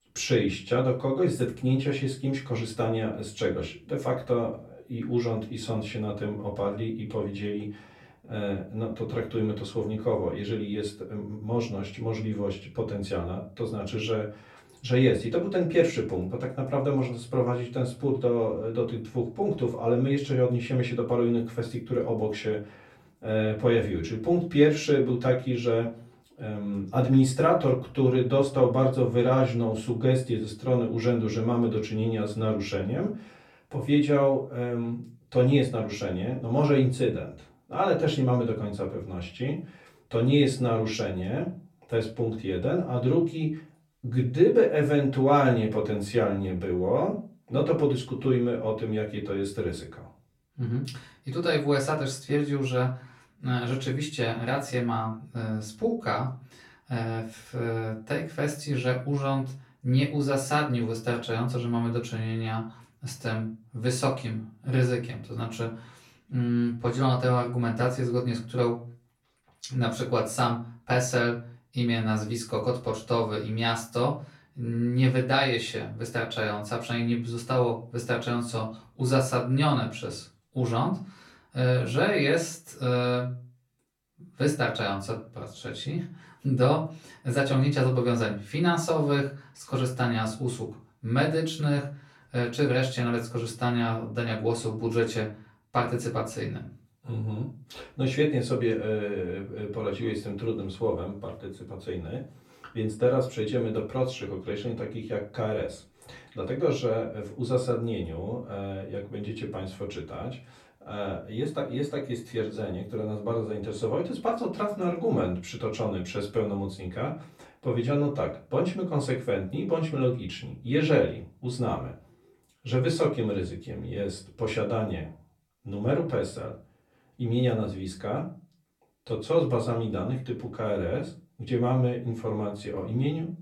przyjścia do kogoś, zetknięcia się z kimś, korzystania z czegoś. De facto i urząd, i sąd się na tym oparli i powiedzieli: No to traktujmy to słownikowo. Jeżeli jest możliwość, możliwość potencjalna, to znaczy, że, że jest. I to był ten pierwszy punkt, bo tak naprawdę można sprowadzić ten spór do, do tych dwóch punktów, ale my jeszcze odniesiemy się do paru innych kwestii, które obok się pojawiły. Czyli punkt pierwszy był taki, że Administrator, który dostał bardzo wyraźną sugestię ze strony urzędu, że mamy do czynienia z naruszeniem, powiedział: um, To nie jest naruszenie. No, może incydent, ale też nie mamy do końca pewności. To nie jest naruszenie, to jest punkt jeden. A drugi: Gdyby ewentualnie, potencjalnie było, no to podyskutujmy o tym, jakie to jest ryzyko. Mhm. I tutaj w USA też stwierdził, że. Rzeczywiście rację ma spółka w tej kwestii, że urząd nie uzasadnił wystarczająco, że mamy do czynienia z tym wysokim ryzykiem. To znaczy, podzielono tę argumentację, zgodnie z którą na przykład sam PESEL, imię, nazwisko, kod pocztowy i miasto nie wydaje się wystarczające, a przynajmniej nie zostało wystarczająco uzasadnione przez urząd. Że jest wystarczające po raz trzeci do zaciągnięcia zobowiązań finansowych, skorzystania z usług medycznych, czy wreszcie nawet skorzystania z oddania głosu w budżecie partycypacyjnym. Mhm. No świetnie sobie poradziłeś z tym trudnym słowem partycypacyjny. Więc teraz przejdziemy do prostszych określeń, takich jak KRS, dlatego że w uzasadnieniu, jak będziecie Państwo czytać, jest, ta, jest takie stwierdzenie, które nas bardzo zainteresowało, i to jest bardzo trafny argument przytoczony przez pełnomocnika. Powiedziano tak: bądźmy konsekwentni, bądźmy logiczni. Jeżeli uznamy, że wysokim ryzykiem jest posiadanie numeru PESEL, imienia, nazwiska, to co z bazami danych typu KRS? gdzie mamy informacje o imieniu,